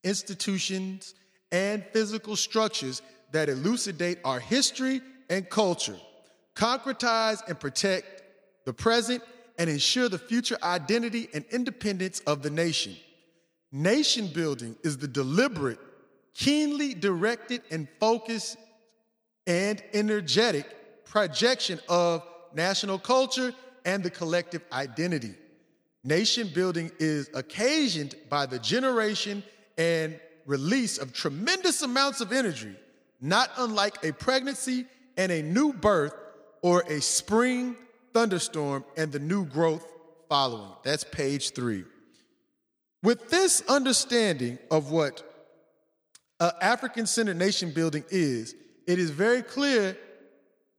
institutions, and physical structures that elucidate our history and culture, concretize and protect the present, and ensure the future identity and independence of the nation. Nation building is the deliberate, keenly directed, and focused and energetic projection of national culture and the collective identity. Nation building is occasioned by the generation and release of tremendous amounts of energy, not unlike a pregnancy and a new birth or a spring thunderstorm and the new growth following. That's page 3. With this understanding of what a African centered nation building is, it is very clear